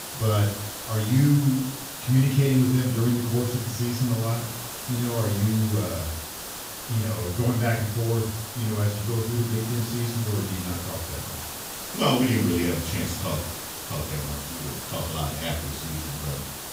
but are you Communicating with them during the course of the season a lot, you know. Are you, uh, you know, going back and forth, you know, as you go through the Big Ten season, or do you not talk that much? No, we didn't really have a chance to talk talk that much. We talk a lot after the season, yeah. but